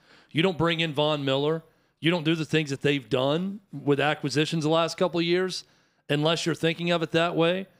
you don't bring in Von miller you don't do the things that they've done with acquisitions the last couple of years unless you're thinking of it that way